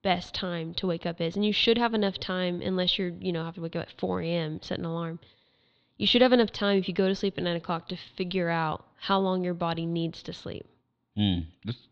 best time to wake up is and you should have enough time unless you're you know have to wake up at 4 a.m set an alarm you should have enough time if you go to sleep at nine o'clock to figure out how long your body needs to sleep mm, that's,